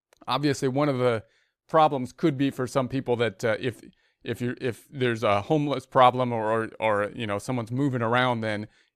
Obviously, one of the problems could be for some people that uh, if if you if there's a homeless problem or, or, or you know someone's moving around then